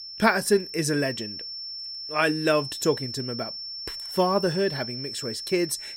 Patterson is a legend. I loved talking to him about fatherhood, having mixed race kids,